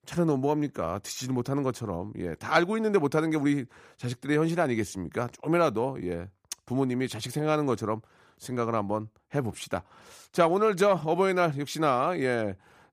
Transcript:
뭐합니까? 드시지 못하는 것처럼, 예, 다 알고 있는데 못하는 게 우리 자식들의 현실 아니겠습니까? 조금이라도, 예, 부모님이 자식 생각하는 것처럼 생각을 한번 해봅시다. 자, 오늘 저, 어버이날 역시나, 예,